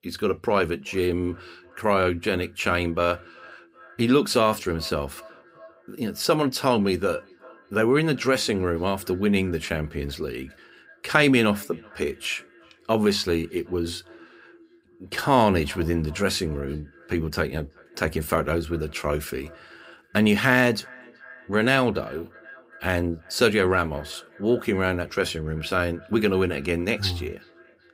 He's got a private gym, cryogenic chamber." He looks after himself. You know, someone told me that they were in the dressing room after winning the Champions League, came in off the pitch. Obviously, it was carnage within the dressing room, people taking taking photos with a trophy. And you had Ronaldo and Sergio Ramos walking around that dressing room saying, We're going to win it again next mm-hmm. year.